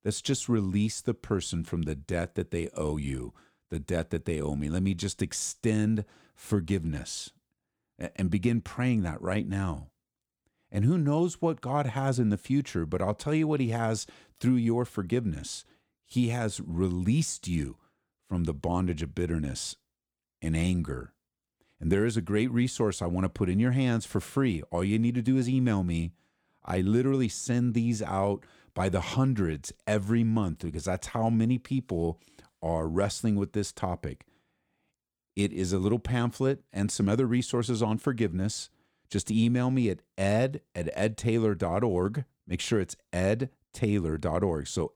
Let's just release the person from the debt that they owe you, the debt that they owe me. Let me just extend forgiveness and begin praying that right now. And who knows what God has in the future, but I'll tell you what He has through your forgiveness he has released you from the bondage of bitterness and anger and there is a great resource i want to put in your hands for free all you need to do is email me i literally send these out by the hundreds every month because that's how many people are wrestling with this topic it is a little pamphlet and some other resources on forgiveness just email me at ed at edtaylor.org make sure it's ed. Taylor.org. So